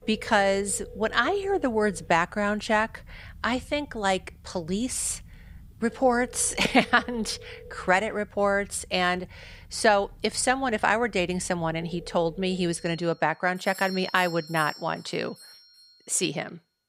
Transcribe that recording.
Because when I hear the words background check, I think like police reports and credit reports. And so, if someone, if I were dating someone and he told me he was going to do a background check on me, I would not want to see him